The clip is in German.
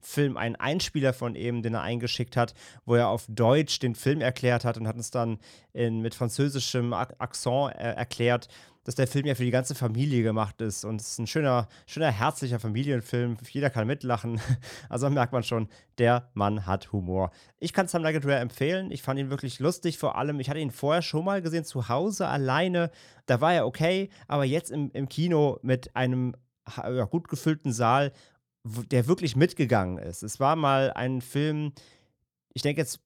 Film einen Einspieler von eben, den er eingeschickt hat, wo er auf Deutsch den Film erklärt hat und hat uns dann in, mit französischem Accent äh, erklärt dass der Film ja für die ganze Familie gemacht ist. Und es ist ein schöner, schöner, herzlicher Familienfilm. Jeder kann mitlachen. Also merkt man schon, der Mann hat Humor. Ich kann Rare empfehlen. Ich fand ihn wirklich lustig vor allem. Ich hatte ihn vorher schon mal gesehen, zu Hause alleine. Da war er okay. Aber jetzt im, im Kino mit einem ja, gut gefüllten Saal, w- der wirklich mitgegangen ist. Es war mal ein Film... Ich denke jetzt